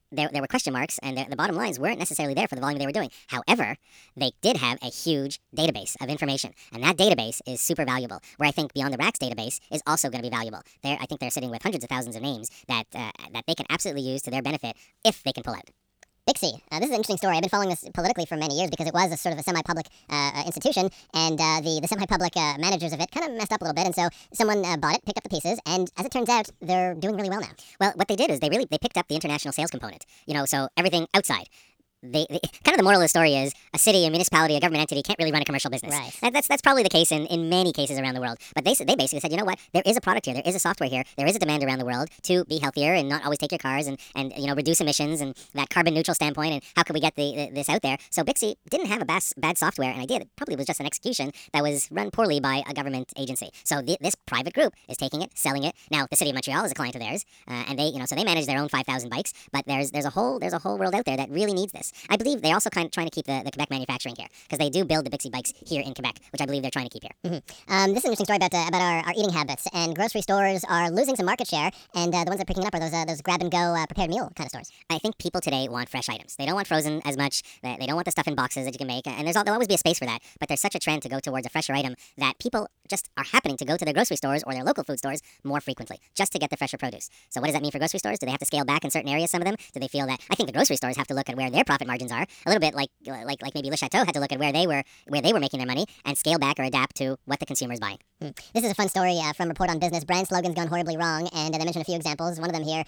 there there were question marks and there, the bottom lines weren't necessarily there for the volume they were doing. However, they did have a huge database of information and that database is super valuable where i think beyond the racks database is also going to be valuable there i think they're sitting with hundreds of thousands of names that uh, that they can absolutely use to their benefit if they can pull out Bixi. Uh, this is an interesting story. I've been following this politically for many years because it was a sort of a semi-public uh, uh, institution, and uh, the the semi-public uh, managers of it kind of messed up a little bit. And so someone uh, bought it, picked up the pieces, and as it turns out, they're doing really well now. Well, what they did is they really they picked up the international sales component. You know, so everything outside. the, the kind of the moral of the story is. A city, a municipality, a government entity can't really run a commercial business. Right. That, that's that's probably the case in, in many cases around the world. But they they basically said, you know what? There is a product here, there is a software here, there is a demand around the world to be healthier and not always take your cars and, and you know, reduce emissions and that carbon neutral standpoint and how could we get the, the this out there? So Bixie didn't have a bas- bad software and idea that probably was just an execution that was run poorly by a government agency so the, this private group is taking it selling it now the city of Montreal is a client of theirs uh, and they you know so they manage their own 5,000 bikes but there's there's a whole there's a whole world out there that really needs this I believe they're also kind of trying to keep the the Quebec manufacturing here because they do build the Bixie bikes here in Quebec which I believe they're trying to keep here mm-hmm. um, this is an interesting story about uh, about our, our eating habits and grocery stores are losing some market share and uh, the ones that're picking it up are those uh, those grab and go uh, prepared meal kind of stores. I think people today want fresh items. They don't want frozen as much. They don't want the stuff in boxes that you can make and there's all there'll always be a space for that, but there's such a trend to go towards a fresher item that people just are happening to go to their grocery stores or their local food stores more frequently just to get the fresher produce so what does that mean for grocery stores do they have to scale back in certain areas some of them do they feel that i think the grocery stores have to look at where their profit margins are a little bit like like like maybe le chateau had to look at where they were where they were making their money and scale back or adapt to what the consumer is buying Mm. This is a fun story uh, from Report on Business. Brand slogans gone horribly wrong, and uh, they mentioned a few examples. One of them here,